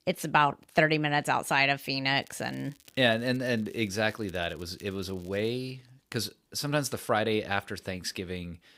it's about 30 minutes outside of phoenix and yeah and and, and exactly that it was it was a way because sometimes the Friday after Thanksgiving,